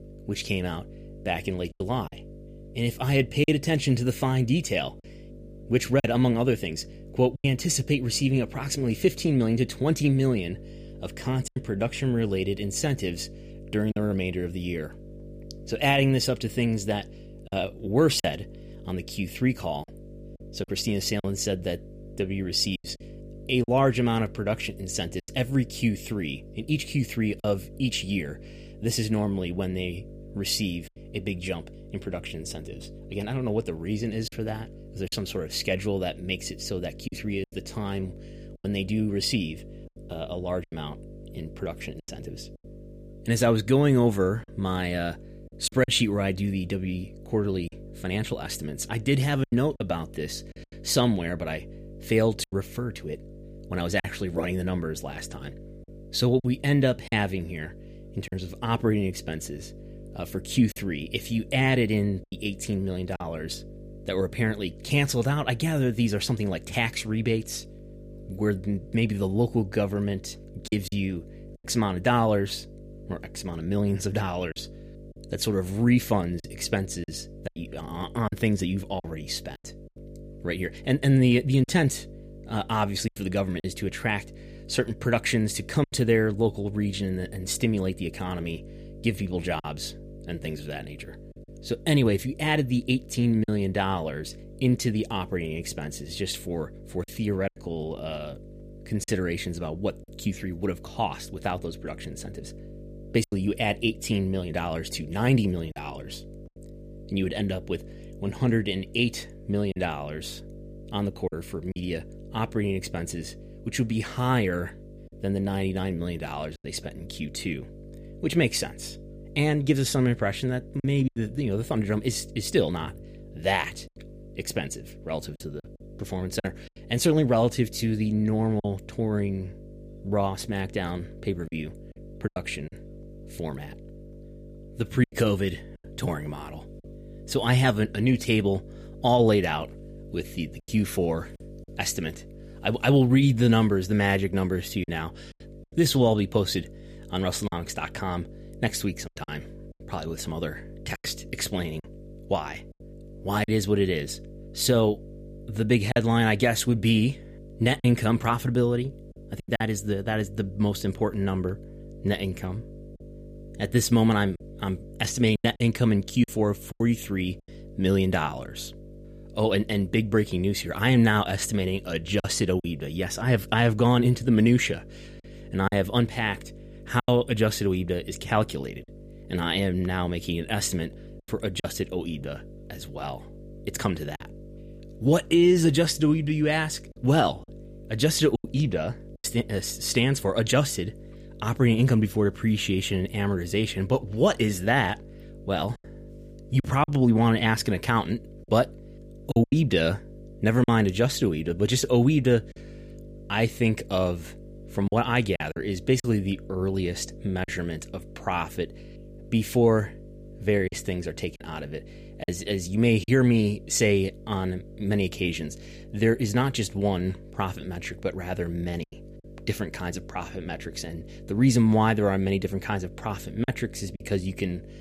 which came out back in late July. And if I had paid attention to the fine detail, which read among other things, "quote, we anticipate receiving approximately 15 million to 20 million of content production related incentives during the remainder of the year." So adding this up to things that uh, were said on the Q3 call. So Christina Salen said that W receives a large amount of production incentives every Q3. In each Q3 of each year, this is normally when they receive a big jump in production incentives. Again, I don't know what the reason is for that. Is there some sort of schedule that makes it so that Q3 is the time when they do receive uh, a large amount in production incentives? And as I was going over my uh, spreadsheet where I do the W quarterly. Financial estimates. I did have a note about this somewhere, but I failed to refer to it when I was actually running the numbers last time. So, what we end up having here in terms of operating expenses uh, for Q3, if you added in the $18 million that were apparently canceled out, I gather these are something like tax rebates, where maybe the local government gives you X amount of dollars or X amount of millions of dollars. That sort of refunds expenses that you, on, on things that you've already spent, right here, and and the the intent uh, obviously for the government is to attract certain productions to come to their local region and, and stimulate the economy, give people jobs and things of that nature. So anyway, if you added the eighteen million dollars into the operating expenses, just for for theoretical uh, considerations about what Q three would have cost without those production incentives. Basically, you add $18 million to $90 million, and you would end up with $108 million on the quarter for media operating expenses, which would be higher than the $99 million that they spent in Q2, which makes sense and gives us some impression that maybe the, you know, the Thunderdome is, is still not that expensive relative to the Performance Center and certainly relative to the normal touring Raw SmackDown pay per view production. Format the pre-COVID touring model. So I have a, a new table all laid out with the, the Q4 estimate. I, w- I will read the numbers, the magic numbers, to you now. This will all be posted on russellanalytics.com next week, sometime, probably with some other text explaining why why it is what it is. So the big headline, I guess, would be net income profitability. I think that is the that is the most important number, net income. At this moment, I'm, I'm estimating net income in Q4 of $43 million. Oh, and, and big breaking news here. I am now estimating adjusted OEDA. Yes, I have, I have gone into the minutia, and I have unpacked how adjusted OIDA is calculated, and I am now making an estimate for adjusted OEDA as well. It's come to that. What is adjusted OIDA, you ask? Well, adjusted OIDA stands for adjusted, Operating income before depreciation and amortization. But what is that? Well, you probably want to ask an accountant, but OIDA, never mind adjusted OIDA, but just OIDA, I think of, from what I gather, is basically the earliest measurement of profit before various things are taken out of it. As, as you may hear me say on many occasions, there is not just one profit metric, but rather many. Different kinds of profit metrics, and the reason why there are many different kinds of profit metrics is because you can